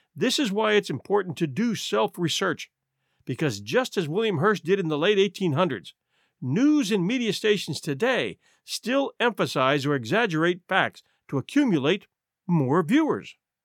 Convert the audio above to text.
this is why it's important to do self research because just as william hurst did in the late 1800s news and media stations today still emphasize or exaggerate facts to accumulate more viewers